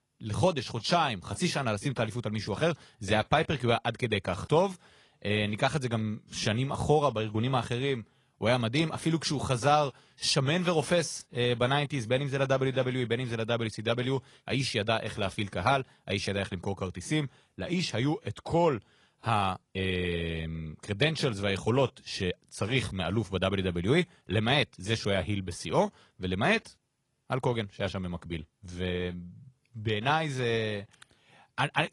לחודש, חודשיים, חודש, חצי שנה לשים את האליפות על מישהו אחר, זה היה פייפר כי הוא היה עד כדי כך טוב. ניקח את זה גם שנים אחורה בארגונים האחרים, הוא היה מדהים, אפילו כשהוא חזר שמן ורופס בניינטיז, בין אם זה ל-WWE, בין אם זה ל-WCW, האיש ידע איך להפעיל קהל, האיש ידע איך למכור כרטיסים, לאיש היו את כל... ה-credentials והיכולות שצריך מאלוף ב-WWE, למעט זה שהוא היה היל בשיאו, ולמעט אלקוגן שהיה שם במקביל. ובעיניי זה... אני, אני...